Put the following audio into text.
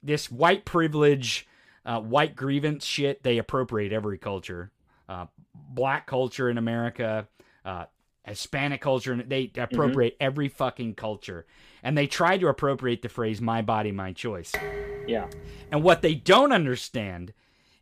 this white privilege uh, white grievance shit they appropriate every culture uh, black culture in america uh, hispanic culture and they appropriate mm-hmm. every fucking culture and they try to appropriate the phrase my body my choice yeah, and what they don't understand,